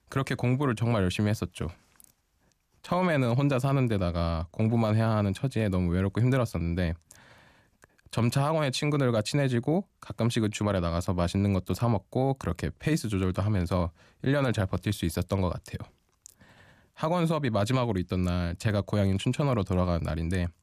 그렇게 공부를 정말 열심히 했었죠. 처음에는 혼자 사는 데다가 공부만 해야 하는 처지에 너무 외롭고 힘들었었는데 점차 학원의 친구들과 친해지고 가끔씩은 주말에 나가서 맛있는 것도 사 먹고 그렇게 페이스 조절도 하면서 1년을 잘 버틸 수 있었던 것 같아요. 학원 수업이 마지막으로 있던 날 제가 고향인 춘천으로 돌아간 날인데